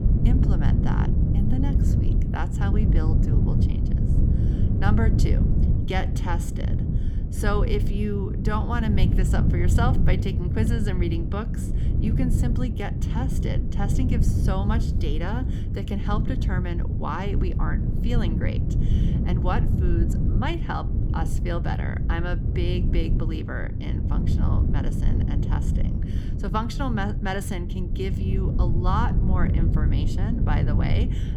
implement that. In the next week. That's how we build doable changes. Number two, get tested. So, if you don't want to make this up for yourself by taking quizzes and reading books, you can simply get tested. Testing gives so much data that can help determine why we aren't feeling great and what foods might help. Us feel better. I'm a big, big believer in functional medicine and testing. So, functional me- medicine can give you a lot more information, by the way,